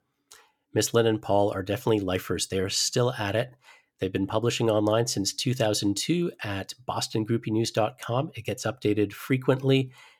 Miss Lynn and Paul are definitely lifers. They are still at it. They've been publishing online since 2002 at bostongroupienews.com. It gets updated frequently,